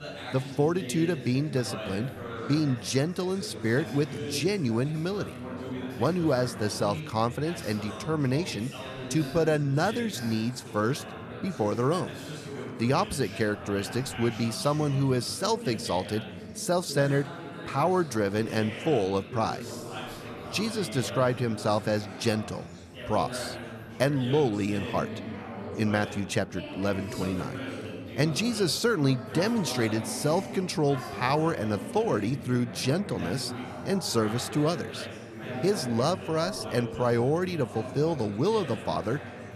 the fortitude of being disciplined, being gentle in spirit with genuine humility. One who has the self-confidence and determination to put another's needs first before their own. The opposite characteristics would be someone who is self-exalted, self-centered, power-driven and full of pride. Jesus described himself as gentle, pros, and lowly in heart in Matthew chapter 11:29. And Jesus certainly demonstrated self-controlled power and authority through gentleness and service to others. His love for us and priority to fulfill the will of the Father